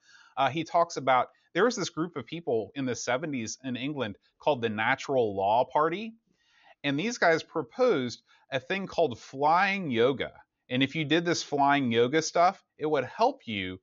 uh, he talks about there was this group of people in the 70s in england called the natural law party and these guys proposed a thing called flying yoga and if you did this flying yoga stuff it would help you